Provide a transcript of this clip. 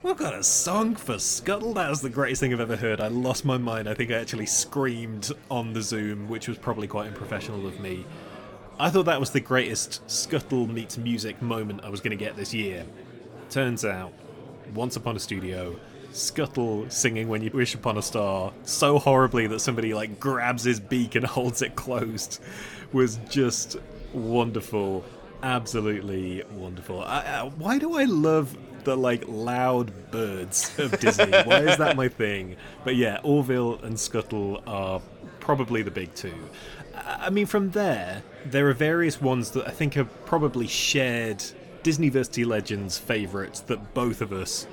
we've got a song for scuttle that was the greatest thing i've ever heard i lost my mind i think i actually screamed on the zoom which was probably quite unprofessional of me i thought that was the greatest scuttle meets music moment i was going to get this year Turns out, Once Upon a Studio, Scuttle singing When You Wish Upon a Star so horribly that somebody like grabs his beak and holds it closed was just wonderful. Absolutely wonderful. I, I, why do I love the like loud birds of Disney? why is that my thing? But yeah, Orville and Scuttle are probably the big two. I, I mean, from there, there are various ones that I think have probably shared. Disney vs. Legends favorites that both of us